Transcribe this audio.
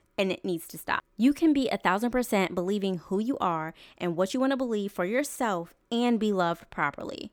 And it needs to stop. You can be a thousand percent believing who you are and what you want to believe for yourself and be loved properly.